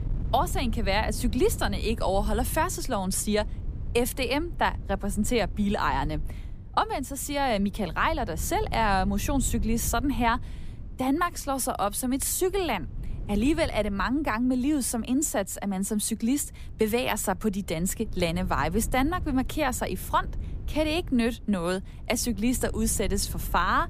Årsagen kan være, at cyklisterne ikke overholder førselsloven, siger FDM, der repræsenterer bilejerne. Omvendt så siger Michael Reiler, der selv er motionscyklist, sådan her. Danmark slår sig op som et cykelland. Alligevel er det mange gange med livet som indsats, at man som cyklist bevæger sig på de danske landeveje. Hvis Danmark vil markere sig i front, kan det ikke nytte noget, at cyklister udsættes for fare